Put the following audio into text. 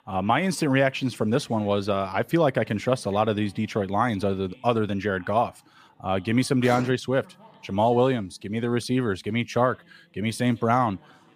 uh, my instant reactions from this one was uh, i feel like i can trust a lot of these detroit lions other, other than jared goff. Uh, give me some DeAndre Swift, Jamal Williams. Give me the receivers. Give me Chark. Give me Saint Brown,